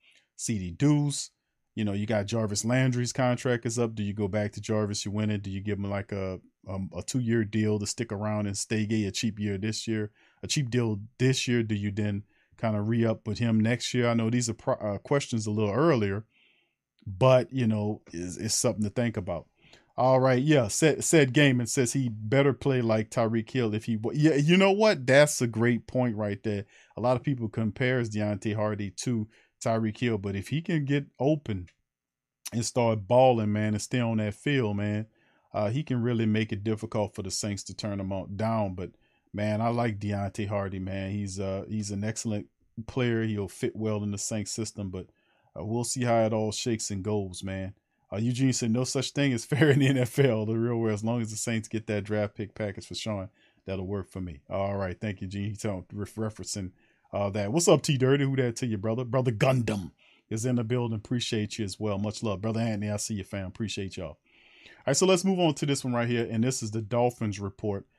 CD Deuce. You know, you got Jarvis Landry's contract is up. Do you go back to Jarvis? You win it. Do you give him like a um, a two year deal to stick around and stay gay a cheap year this year, a cheap deal this year? Do you then? Kind of re up with him next year. I know these are uh, questions a little earlier, but you know it's, it's something to think about. All right, yeah. Said said Gaiman says he better play like Tyreek Hill if he. Yeah, you know what? That's a great point right there. A lot of people compare Deontay Hardy to Tyreek Hill, but if he can get open and start balling, man, and stay on that field, man, uh, he can really make it difficult for the Saints to turn him out down. But Man, I like Deontay Hardy, man. He's uh, he's an excellent player. He'll fit well in the Saints system, but uh, we'll see how it all shakes and goes, man. Uh, Eugene said, no such thing as fair in the NFL. The real way, as long as the Saints get that draft pick package for Sean, that'll work for me. All right. Thank you, Gene. He's referencing uh, that. What's up, T-Dirty? Who that to you, brother? Brother Gundam is in the building. Appreciate you as well. Much love. Brother Anthony, I see you, fam. Appreciate y'all. All right, so let's move on to this one right here. And this is the Dolphins report.